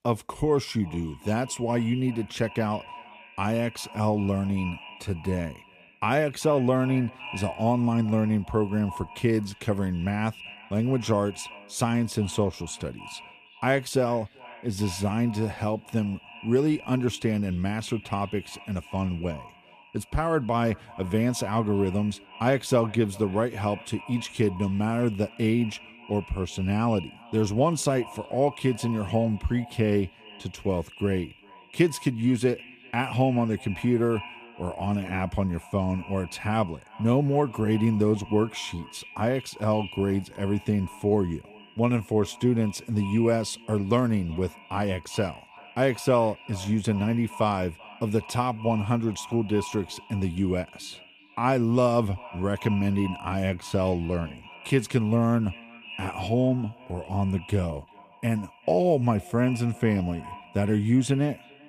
Of course you do. That's why you need to check out IXL Learning today iXL Learning is an online learning program for kids covering math, language arts, science, and social studies. iXL is designed to help them really understand and master topics in a fun way. It's powered by advanced algorithms. iXL gives the right help to each kid no matter the age or personality. There's one site for all kids in your home pre K to 12th grade. Kids could use it at home on their computer. Or on an app on your phone or a tablet. No more grading those worksheets. IXL grades everything for you. One in four students in the US are learning with IXL. IXL is used in 95 of the top 100 school districts in the US. I love recommending IXL learning. Kids can learn at home or on the go. And all my friends and family that are using it.